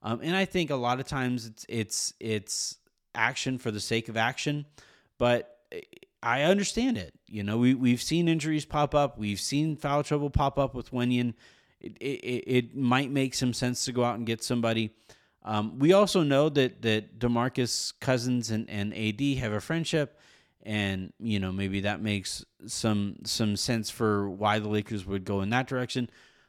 um, and I think a lot of times it's it's it's action for the sake of action. But I understand it. You know, we we've seen injuries pop up. We've seen foul trouble pop up with Wenyon. It, it, it might make some sense to go out and get somebody. Um, we also know that that Demarcus Cousins and, and AD have a friendship, and you know maybe that makes some some sense for why the Lakers would go in that direction.